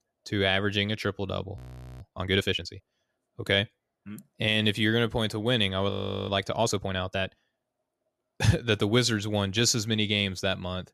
To averaging a triple double on good efficiency, okay. Mm-hmm. And if you're going to point to winning, I would like to also point out that that the Wizards won just as many games that month